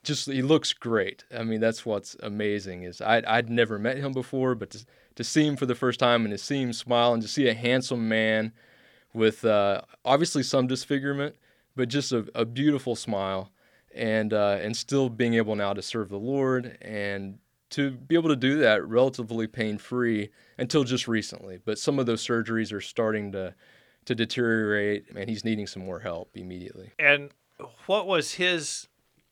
just, he looks great. I mean, that's, what's amazing is I, I'd, I'd never met him before, but to, to see him for the first time and to see him smile and to see a handsome man with, uh, obviously some disfigurement, but just a, a beautiful smile. And, uh, and still being able now to serve the Lord and to be able to do that relatively pain-free until just recently. But some of those surgeries are starting to, to deteriorate, and he's needing some more help immediately. And what was his